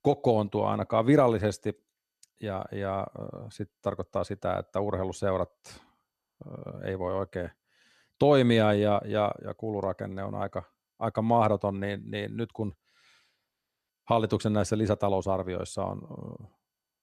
kokoontua ainakaan virallisesti ja, ja sitten tarkoittaa sitä, että urheiluseurat ei voi oikein toimia ja, ja, ja kulurakenne on aika, aika mahdoton, niin, niin nyt kun hallituksen näissä lisätalousarvioissa on